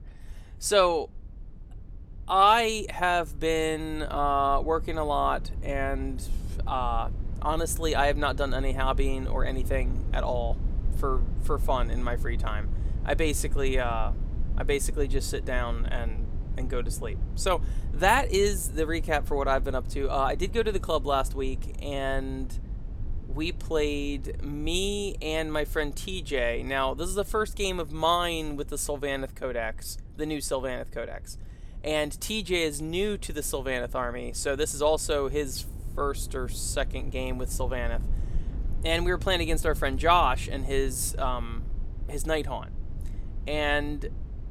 So I have been uh, working a lot, and uh, honestly, I have not done any hobbying or anything at all for for fun in my free time. I basically uh, I basically just sit down and and go to sleep. So that is the recap for what I've been up to. Uh, I did go to the club last week and. We played me and my friend T j. Now, this is the first game of mine with the Sylvaneth Codex, the new Sylvaneth codex. and T j is new to the Sylvaneth Army. So this is also his first or second game with Sylvaneth. And we were playing against our friend Josh and his um his night haunt. And